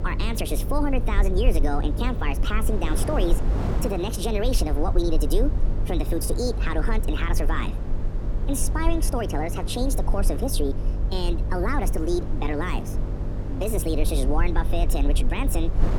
our ancestors 400,000 years ago in campfires passing down stories to the next generation of what we needed to do from the foods to eat how to hunt and how to survive inspiring storytellers have changed the course of history and allowed us to lead better lives business leaders such as Warren Buffett and Richard Branson